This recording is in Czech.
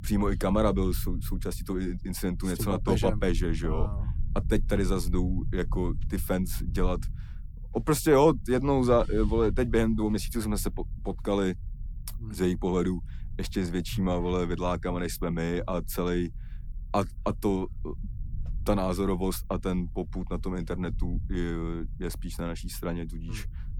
přímo i kamera byl sou, součástí toho incidentu, s něco na papižem. toho papeže, že jo, a, a teď tady zase jako, ty fans dělat, o prostě jo, jednou za, vole, teď během dvou měsíců jsme se po, potkali z jejich pohledu. ještě s většíma, vole, vedlákama, než jsme my, a celý, a, a to ta názorovost a ten poput na tom internetu je, spíš na naší straně, tudíž